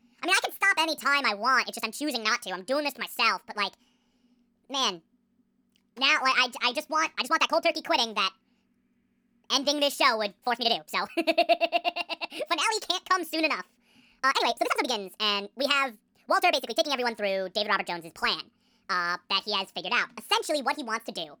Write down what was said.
i mean i can stop anytime i want it's just i'm choosing not to i'm doing this to myself but like man now like i, I just want i just want that cold turkey quitting that ending this show would forced me to do so finale can't come soon enough uh anyway so this episode begins and we have Walter basically taking everyone through David Robert Jones's plan uh that he has figured out essentially what he wants to do